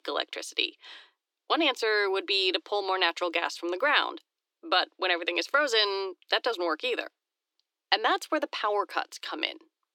electricity. One answer would be to pull more natural gas from the ground. But when everything is frozen, that doesn't work either. And that's where the power cuts come in.